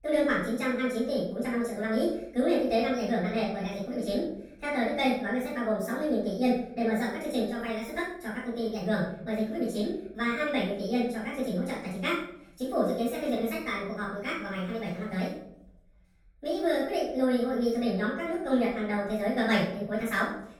tương đương khoảng 929 tỷ 450 triệu đô la Mỹ, cứu nền kinh tế đang bị ảnh hưởng nặng nề bởi đại dịch COVID-19. Theo tờ Nikkei, gói ngân sách bao gồm 60.000 tỷ yên để mở rộng các chương trình cho vay lãi suất thấp cho các công ty bị ảnh hưởng bởi dịch COVID-19 và 27.000 tỷ yên cho các chương trình hỗ trợ tài chính khác. Chính phủ dự kiến sẽ phê duyệt ngân sách tại một cuộc họp nội các vào ngày 27 tháng 5 tới. Mỹ vừa quyết định lùi hội nghị thượng đỉnh nhóm các nước công nghiệp hàng đầu thế giới G7 đến cuối tháng 6.